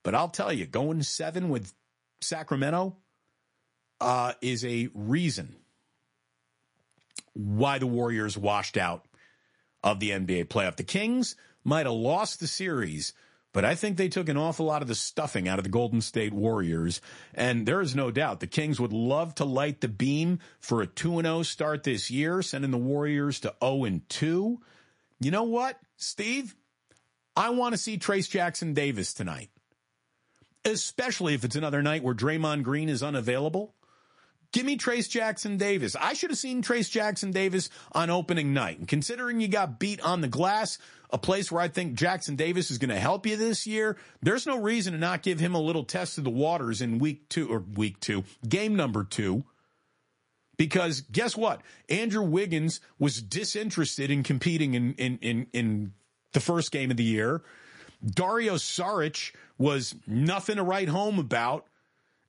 but I'll tell you, going seven with Sacramento. Uh, is a reason why the Warriors washed out of the NBA playoff. The Kings might have lost the series, but I think they took an awful lot of the stuffing out of the Golden State Warriors. And there is no doubt the Kings would love to light the beam for a 2 and 0 start this year, sending the Warriors to 0 2. You know what, Steve? I want to see Trace Jackson Davis tonight, especially if it's another night where Draymond Green is unavailable. Give me Trace Jackson Davis. I should have seen Trace Jackson Davis on opening night. And Considering you got beat on the glass, a place where I think Jackson Davis is going to help you this year, there's no reason to not give him a little test of the waters in week two or week two, game number two. Because guess what? Andrew Wiggins was disinterested in competing in, in, in, in the first game of the year, Dario Saric was nothing to write home about